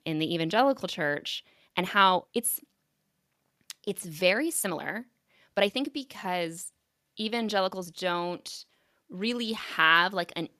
in the evangelical church and how it's it's very similar. But I think because evangelicals don't. Really, have like an